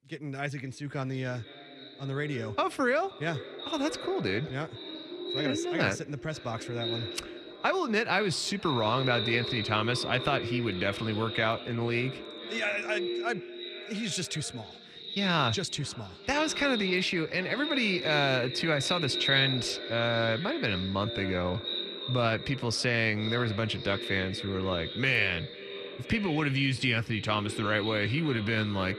getting Isaac and Suk on the uh, on the radio. Oh, for real? Yeah. Oh, that's cool, dude. Yeah. So yeah, I got to sit in the press box for that one. I will admit, I was super wrong about D'Anthony Thomas. I thought he would definitely work out in the league. Yeah, I, I, I he's just too small. Yeah. Just too small. That was kind of the issue. And everybody uh too, I saw this trend, uh, it might have been a month ago. But people saying there was a bunch of Duck fans who were like, Man, if people would have used D'Anthony Thomas the right way, he would have been